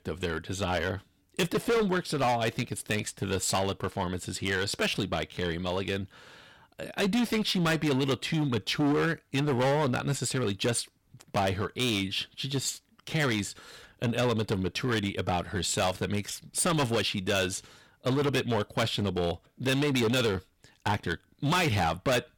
of their desire. If the film works at all, I think it's thanks to the solid performances here, especially by Carrie Mulligan. I do think she might be a little too mature in the role, and not necessarily just by her age. She just carries an element of maturity about herself that makes some of what she does a little bit more questionable than maybe another actor might have. But